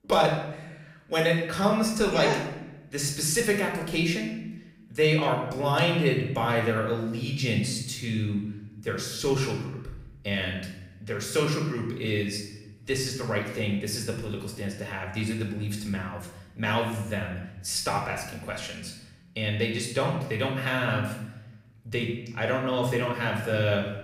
but when it comes to yeah. like the specific application they are blinded by their allegiance to their social group and their social group is this is the right thing this is the political stance to have these are the beliefs to mouth mouth them stop asking questions and they just don't they don't have they i don't know if they don't have the